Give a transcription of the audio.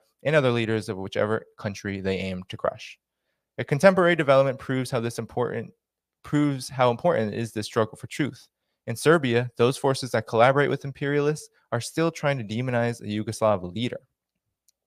and other leaders of whichever country they aim to crush. A contemporary development proves how this important proves how important is this struggle for truth. In Serbia, those forces that collaborate with imperialists are still trying to demonize a Yugoslav leader.